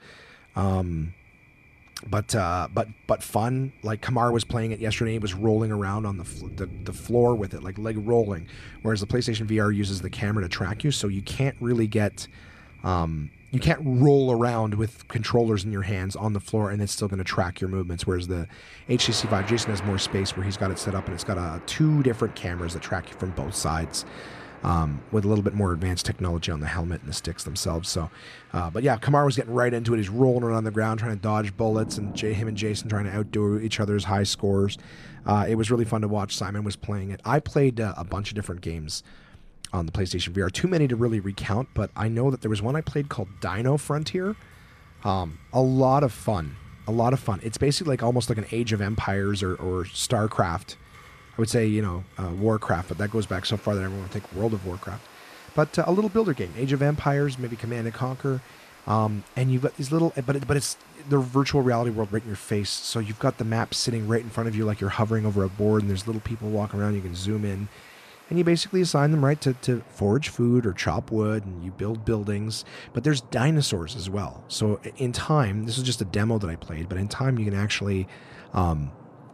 Um, but uh but but fun like kamar was playing it yesterday It was rolling around on the, fl- the the floor with it like leg rolling whereas the PlayStation VR uses the camera to track you so you can't really get um you can't roll around with controllers in your hands on the floor and it's still going to track your movements whereas the HTC Vive Jason has more space where he's got it set up and it's got uh, two different cameras that track you from both sides um, with a little bit more advanced technology on the helmet and the sticks themselves. So, uh, but yeah, Kamar was getting right into it. He's rolling around the ground, trying to dodge bullets, and Jay him and Jason trying to outdo each other's high scores. Uh, it was really fun to watch. Simon was playing it. I played uh, a bunch of different games on the PlayStation VR. Too many to really recount, but I know that there was one I played called Dino Frontier. Um, a lot of fun. A lot of fun. It's basically like almost like an Age of Empires or, or Starcraft. I would say you know uh, Warcraft, but that goes back so far that everyone think World of Warcraft. But uh, a little builder game, Age of Empires, maybe Command and Conquer, um, and you've got these little. But it, but it's the virtual reality world right in your face. So you've got the map sitting right in front of you, like you're hovering over a board, and there's little people walking around. You can zoom in, and you basically assign them right to to forage food or chop wood, and you build buildings. But there's dinosaurs as well. So in time, this is just a demo that I played, but in time you can actually. Um,